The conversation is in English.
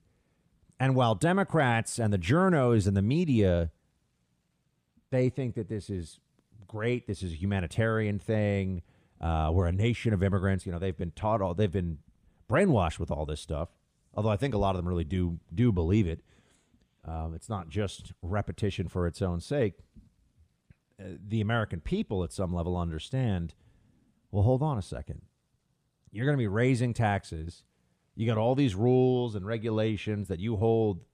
and while democrats and the journo's and the media they think that this is great this is a humanitarian thing uh, we're a nation of immigrants you know they've been taught all they've been brainwashed with all this stuff although i think a lot of them really do do believe it uh, it's not just repetition for its own sake uh, the american people at some level understand well hold on a second you're going to be raising taxes you got all these rules and regulations that you hold